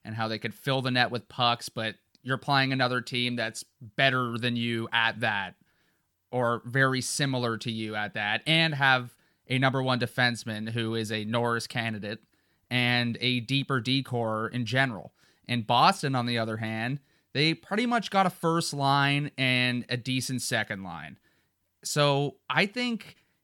and how they could fill the net with pucks. But you're playing another team that's better than you at that or very similar to you at that and have a number one defenseman who is a Norris candidate and a deeper decor in general. And Boston, on the other hand, they pretty much got a first line and a decent second line. So I think